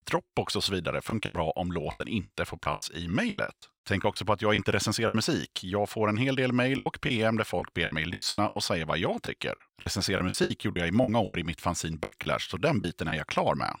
Dropbox och så vidare funkar bra om låten inte får plats i mejlet. Tänk också på att jag inte recenserar musik. Jag får en hel del mail och PM där folk ber mig lyssna och säga vad jag tycker. Recensera musik gjorde jag i många år i mitt fanzin Backlash, så den biten är jag klar med.